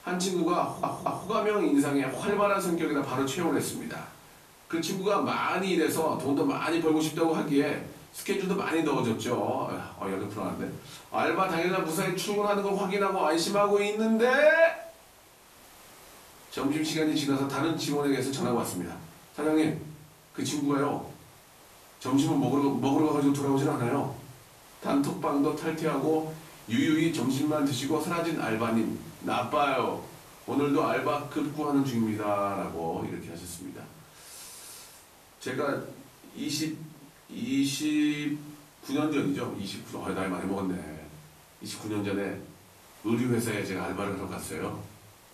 한 친구가 호감형 인상에 활발한 성격이라 바로 채을했습니다 그 친구가 많이 일해서 돈도 많이 벌고 싶다고 하기에 스케줄도 많이 넣어줬죠. 어, 약간 불안한데? 알바 당일날 무사히 출근하는 거 확인하고 안심하고 있는데! 점심시간이 지나서 다른 직원에게서 전화가 왔습니다. 사장님, 그 친구가요. 점심은 먹으러, 가, 먹으러 가가지고 돌아오질 않아요. 단톡방도 탈퇴하고 유유히 점심만 드시고 사라진 알바님. 나빠요. 오늘도 알바 급구하는 중입니다. 라고 이렇게 하셨습니다. 제가 20, 29년 전이죠. 29, 어, 아, 나이 많이 먹었네. 29년 전에 의류회사에 제가 알바를 하러 갔어요.